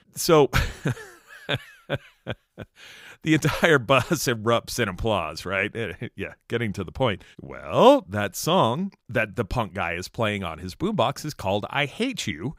So. The entire bus erupts in applause, right? Yeah, getting to the point. Well, that song that the punk guy is playing on his boombox is called I Hate You.